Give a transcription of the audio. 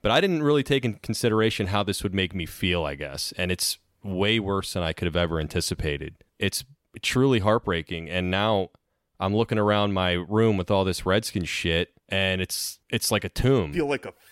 But I didn't really take into consideration how this would make me feel, I guess. And it's way worse than I could have ever anticipated. It's truly heartbreaking. And now I'm looking around my room with all this Redskin shit. And it's it's like a tomb. I feel like a